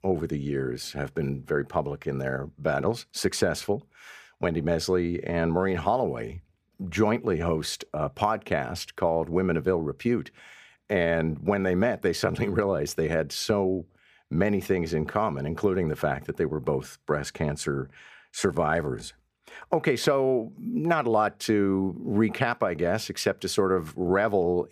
over the years have been very public in their battles, successful. Wendy Mesley and Maureen Holloway jointly host a podcast called Women of Ill Repute. And when they met, they suddenly realized they had so many things in common, including the fact that they were both breast cancer survivors. Okay, so not a lot to recap I guess, except to sort of revel